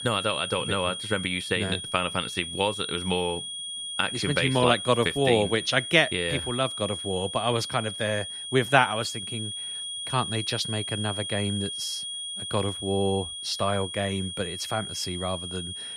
no, I don't, I don't know. I just remember you saying no. that Final Fantasy was it was more action it's meant based, more like, like God of 15. War, which I get. Yeah. People love God of War, but I was kind of there with that. I was thinking, can't they just make another game that's a God of War style game, but it's fantasy rather than